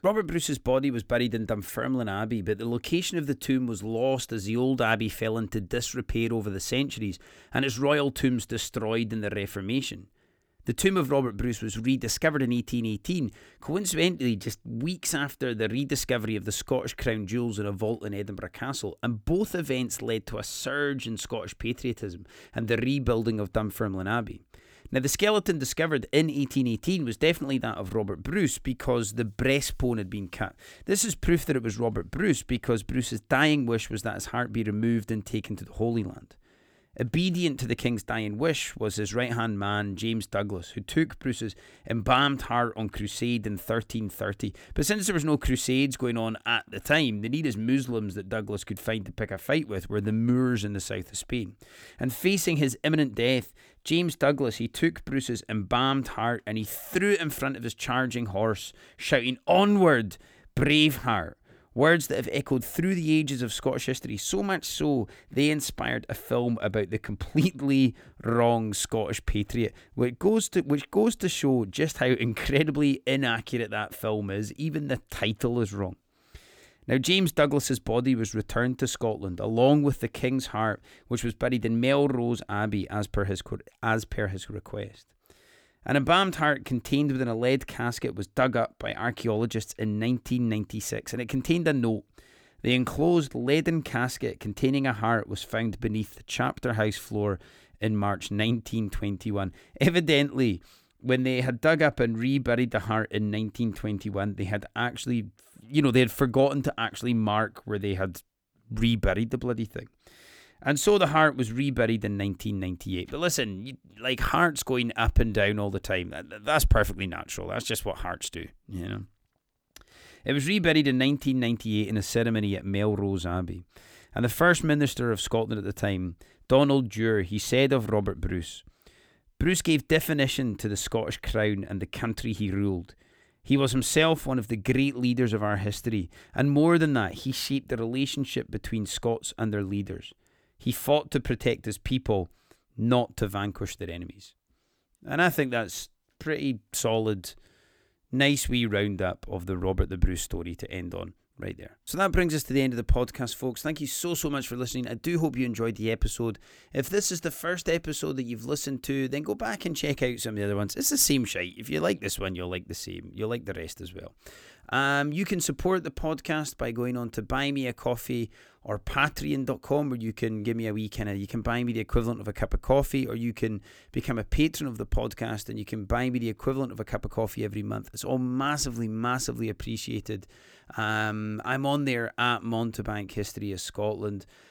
Robert Bruce's body was buried in Dunfermline Abbey, but the location of the tomb was lost as the old Abbey fell into disrepair over the centuries, and its royal tombs destroyed in the Reformation. The tomb of Robert Bruce was rediscovered in 1818, coincidentally, just weeks after the rediscovery of the Scottish crown jewels in a vault in Edinburgh Castle, and both events led to a surge in Scottish patriotism and the rebuilding of Dunfermline Abbey. Now, the skeleton discovered in 1818 was definitely that of Robert Bruce because the breastbone had been cut. This is proof that it was Robert Bruce because Bruce's dying wish was that his heart be removed and taken to the Holy Land obedient to the king's dying wish was his right hand man james douglas who took bruce's embalmed heart on crusade in 1330 but since there was no crusades going on at the time the nearest muslims that douglas could find to pick a fight with were the moors in the south of spain and facing his imminent death james douglas he took bruce's embalmed heart and he threw it in front of his charging horse shouting onward brave heart words that have echoed through the ages of scottish history so much so they inspired a film about the completely wrong scottish patriot which goes, to, which goes to show just how incredibly inaccurate that film is even the title is wrong now james douglas's body was returned to scotland along with the king's heart which was buried in melrose abbey as per his, as per his request an embalmed heart contained within a lead casket was dug up by archaeologists in 1996, and it contained a note. The enclosed leaden casket containing a heart was found beneath the chapter house floor in March 1921. Evidently, when they had dug up and reburied the heart in 1921, they had actually, you know, they had forgotten to actually mark where they had reburied the bloody thing. And so the heart was reburied in 1998. But listen, like hearts going up and down all the time, that's perfectly natural. That's just what hearts do, you know. It was reburied in 1998 in a ceremony at Melrose Abbey. And the first minister of Scotland at the time, Donald Dewar, he said of Robert Bruce, Bruce gave definition to the Scottish crown and the country he ruled. He was himself one of the great leaders of our history. And more than that, he shaped the relationship between Scots and their leaders. He fought to protect his people, not to vanquish their enemies. And I think that's pretty solid, nice wee roundup of the Robert the Bruce story to end on right there. So that brings us to the end of the podcast, folks. Thank you so, so much for listening. I do hope you enjoyed the episode. If this is the first episode that you've listened to, then go back and check out some of the other ones. It's the same shite. If you like this one, you'll like the same. You'll like the rest as well. Um, you can support the podcast by going on to buy me a coffee or patreon.com where you can give me a wee kind of you can buy me the equivalent of a cup of coffee or you can become a patron of the podcast and you can buy me the equivalent of a cup of coffee every month it's all massively massively appreciated um, I'm on there at Montebank history of Scotland